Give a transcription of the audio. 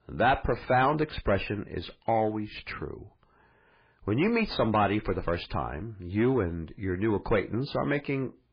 That profound expression is always true. When you meet somebody for the first time, you and your new acquaintance are making